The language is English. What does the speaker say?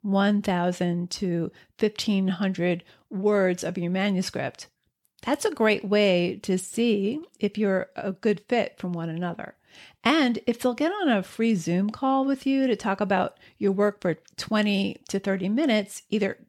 1000 to 1500 words of your manuscript. That's a great way to see if you're a good fit from one another. And if they'll get on a free Zoom call with you to talk about your work for 20 to 30 minutes, either